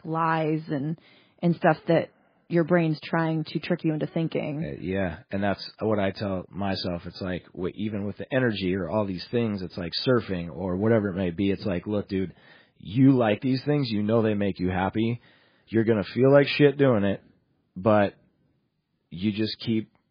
lies and and stuff that your brain's trying to trick you into thinking yeah and that's what i tell myself it's like even with the energy or all these things it's like surfing or whatever it may be it's like look dude you like these things you know they make you happy you're going to feel like shit doing it but you just keep